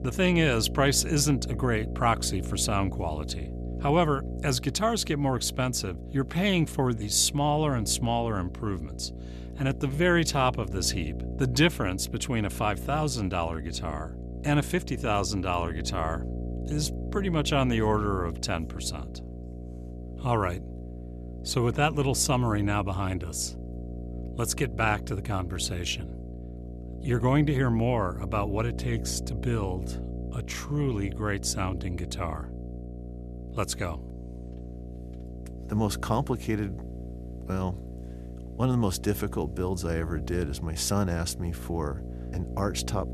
The thing is, price isn't a great proxy for sound quality. However, as guitars get more expensive, you're paying for these smaller and smaller improvements. And at the very top of this heap, the difference between a $5,000 guitar and a $50,000 guitar is pretty much on the order of 10%. All right. So with that little summary now behind us, let's get back to the conversation. You're going to hear more about what it takes to build a truly great sounding guitar. Let's go. The most complicated, well, one of the most difficult builds I ever did is my son asked me for an archtop